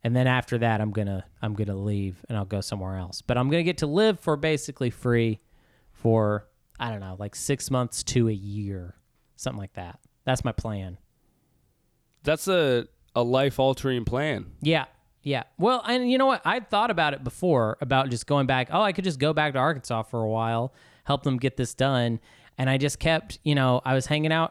and then after that i'm gonna i'm gonna leave and i'll go somewhere else but i'm gonna get to live for basically free for i don't know like six months to a year something like that that's my plan that's a, a life altering plan yeah yeah well and you know what i thought about it before about just going back oh i could just go back to arkansas for a while help them get this done and i just kept you know i was hanging